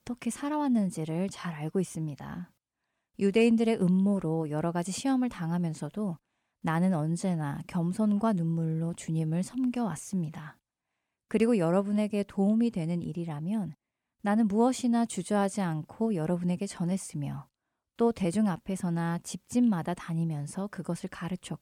살아왔는지를 잘 알고 있습니다. 유대인들의 음모로 여러가지 시험을 당하면서도 나는 언제나 겸손과 눈물로 주님을 섬겨왔습니다. 그리고 여러분에게 도움이 되는 일이라면 나는 무엇이나 주저하지 않고 여러분에게 전했으며 또 대중 앞에서나 집집마다 다니면서 그것을